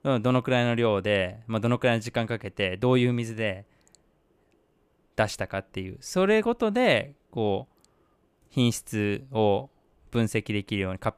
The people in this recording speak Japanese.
どのくらいの量で、まあ、どのくらいの時間かけてどういう水で出したかっていうそれごとでこう品質を分析できるようにカ